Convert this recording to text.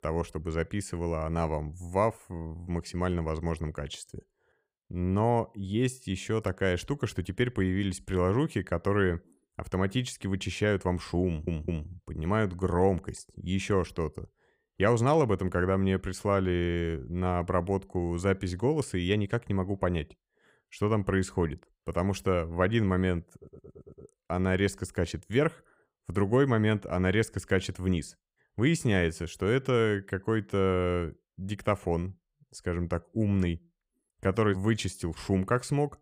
того, чтобы записывала она вам в WAV в максимально возможном качестве. Но есть еще такая штука, что теперь появились приложухи, которые автоматически вычищают вам шум, поднимают громкость, еще что-то. Я узнал об этом, когда мне прислали на обработку запись голоса, и я никак не могу понять, что там происходит. Потому что в один момент она резко скачет вверх, в другой момент она резко скачет вниз. Выясняется, что это какой-то диктофон, скажем так, умный, который вычистил шум как смог,